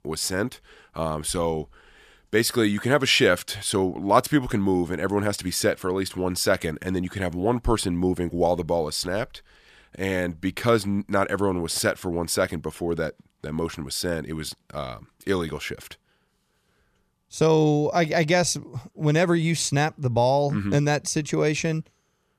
was sent. Um, so. Basically, you can have a shift, so lots of people can move, and everyone has to be set for at least one second. And then you can have one person moving while the ball is snapped. And because n- not everyone was set for one second before that, that motion was sent, it was uh, illegal shift. So I, I guess whenever you snap the ball mm-hmm. in that situation,